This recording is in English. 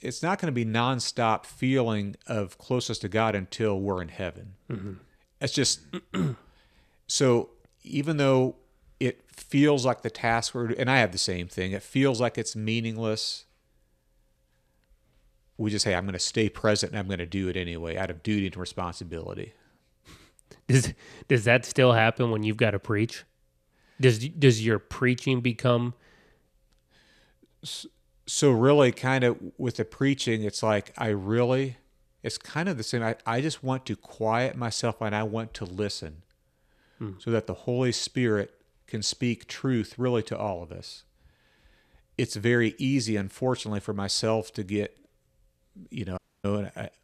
it's not going to be nonstop feeling of closeness to God until we're in heaven. Mm-hmm. It's just so even though it feels like the task we're and I have the same thing. It feels like it's meaningless. We just say, I'm going to stay present and I'm going to do it anyway, out of duty and responsibility. Does, does that still happen when you've got to preach? Does does your preaching become. So, really, kind of with the preaching, it's like I really, it's kind of the same. I, I just want to quiet myself and I want to listen hmm. so that the Holy Spirit can speak truth really to all of us. It's very easy, unfortunately, for myself to get you know know